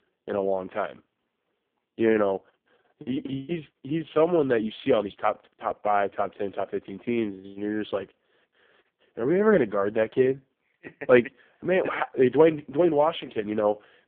in a long time. You know, he, he's he's someone that you see on these top top five, top ten, top fifteen teams, and you're just like, are we ever gonna guard that kid? like man, Dwayne Dwayne Washington, you know,